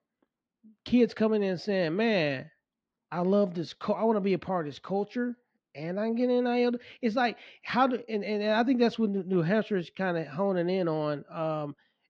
kids coming in saying, "Man, I love this I want to be a part of this culture." And I'm getting NIL. It's like how do and, and I think that's what New, New Hampshire is kind of honing in on um